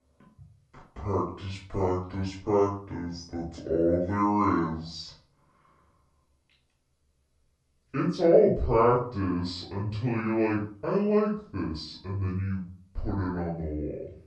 practice, practice, practice. That's all there is. It's all practice until you're like, I like this. And then you put it on the wall.